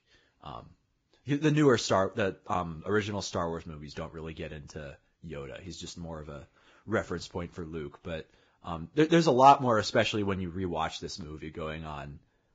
Um, he, the newer Star, the um, original Star Wars movies don't really get into Yoda. He's just more of a reference point for Luke. But um, there, there's a lot more, especially when you rewatch this movie going on